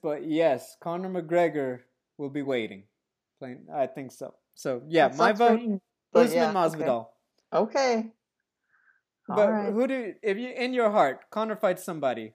but yes, Conor McGregor will be waiting. Plain, I think so. So, yeah, it's my vote, strange, Usman yeah, okay. Masvidal. Okay. All but right. who do... If you In your heart, Conor fights somebody.